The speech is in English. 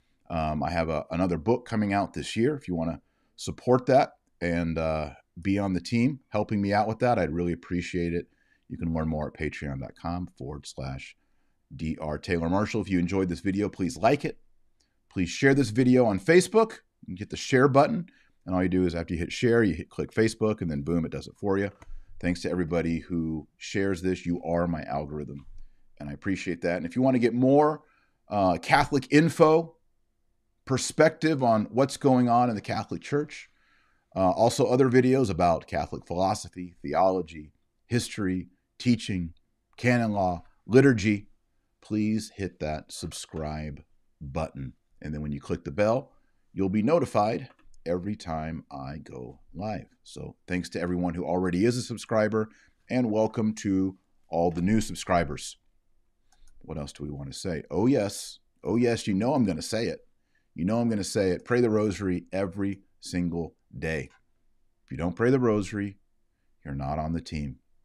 Um, I have a, another book coming out this year. If you want to support that and uh, be on the team helping me out with that, I'd really appreciate it. You can learn more at patreon.com forward slash. D.R. Taylor Marshall. If you enjoyed this video, please like it. Please share this video on Facebook. You can hit the share button, and all you do is after you hit share, you hit click Facebook, and then boom, it does it for you. Thanks to everybody who shares this. You are my algorithm, and I appreciate that. And if you want to get more uh, Catholic info, perspective on what's going on in the Catholic Church, uh, also other videos about Catholic philosophy, theology, history, teaching, canon law, liturgy. Please hit that subscribe button. And then when you click the bell, you'll be notified every time I go live. So thanks to everyone who already is a subscriber and welcome to all the new subscribers. What else do we want to say? Oh, yes. Oh, yes. You know I'm going to say it. You know I'm going to say it. Pray the rosary every single day. If you don't pray the rosary, you're not on the team.